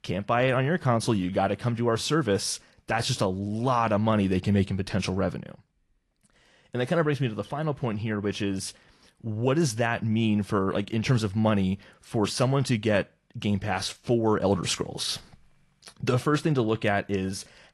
can't buy it on your console you gotta come to our service that's just a lot of money they can make in potential revenue and that kind of brings me to the final point here which is what does that mean for like in terms of money for someone to get game pass for elder scrolls the first thing to look at is